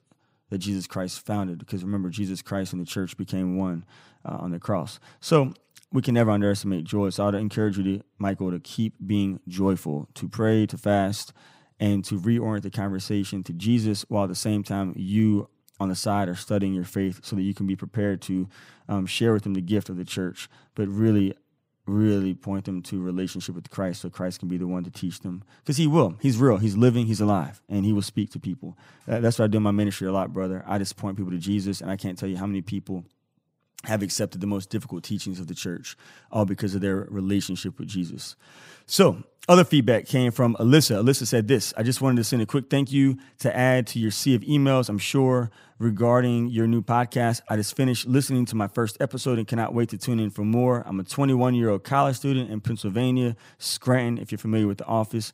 that jesus christ founded because remember jesus christ and the church became one uh, on the cross so we can never underestimate joy so i'd encourage you to, michael to keep being joyful to pray to fast and to reorient the conversation to jesus while at the same time you on the side, or studying your faith so that you can be prepared to um, share with them the gift of the church, but really, really point them to relationship with Christ so Christ can be the one to teach them. Because He will. He's real. He's living. He's alive. And He will speak to people. That's what I do in my ministry a lot, brother. I just point people to Jesus. And I can't tell you how many people have accepted the most difficult teachings of the church, all because of their relationship with Jesus. So, other feedback came from Alyssa. Alyssa said this I just wanted to send a quick thank you to add to your sea of emails. I'm sure. Regarding your new podcast, I just finished listening to my first episode and cannot wait to tune in for more. I'm a 21 year old college student in Pennsylvania, Scranton, if you're familiar with the office.